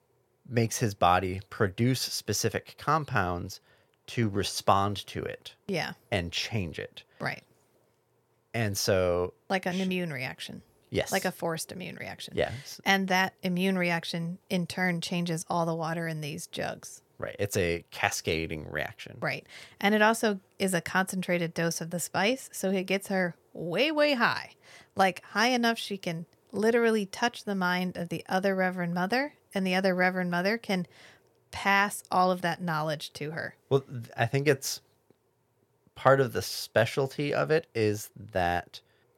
makes his body produce specific compounds to respond to it yeah and change it right and so like an she- immune reaction Yes. Like a forced immune reaction. Yes. And that immune reaction in turn changes all the water in these jugs. Right. It's a cascading reaction. Right. And it also is a concentrated dose of the spice. So it gets her way, way high. Like high enough she can literally touch the mind of the other reverend mother. And the other reverend mother can pass all of that knowledge to her. Well, th- I think it's part of the specialty of it is that